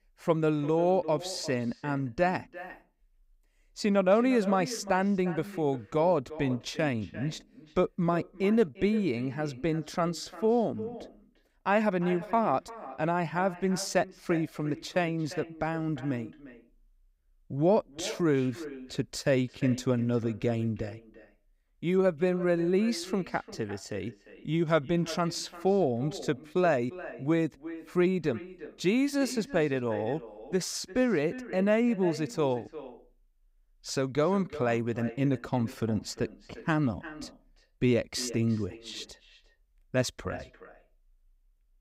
from the law of sin and death. See, not only has my standing before God been changed, but my inner being has been transformed. I have a new heart and i have been set free from the chains that bound me what truth to take into another game day you have been released from captivity you have been transformed to play with freedom jesus has paid it all the spirit enables it all so go and play with an inner confidence that cannot be extinguished let's pray